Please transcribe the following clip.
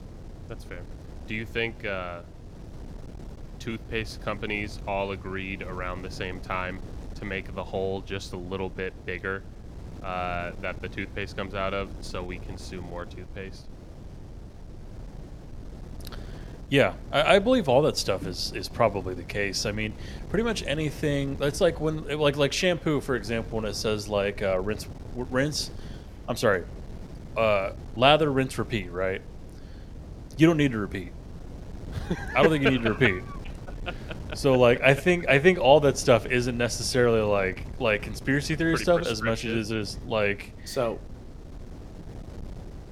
That's fair. Do you think uh, toothpaste companies all agreed around the same time? To make the hole just a little bit bigger, uh, that the toothpaste comes out of, so we consume more toothpaste. Yeah, I, I believe all that stuff is is probably the case. I mean, pretty much anything. That's like when, like, like shampoo, for example, when it says like uh, rinse, rinse. I'm sorry, uh, lather, rinse, repeat. Right? You don't need to repeat. I don't think you need to repeat. So like I think I think all that stuff isn't necessarily like like conspiracy theory stuff as much as it is as like so.